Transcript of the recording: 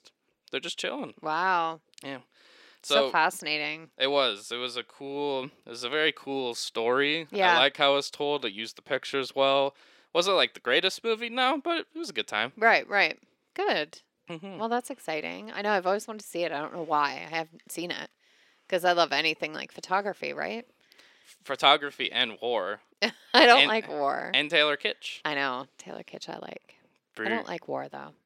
they're just chilling. Wow. Yeah. So, so fascinating. It was. It was a cool, it was a very cool story. Yeah. I like how it was told. It to used the pictures well. Was it like the greatest movie? No, but it was a good time. Right, right. Good. Mm-hmm. Well, that's exciting. I know I've always wanted to see it. I don't know why I haven't seen it because I love anything like photography, right? F- photography and war. I don't like war and Taylor Kitsch. I know Taylor Kitsch. I like. I don't like war though.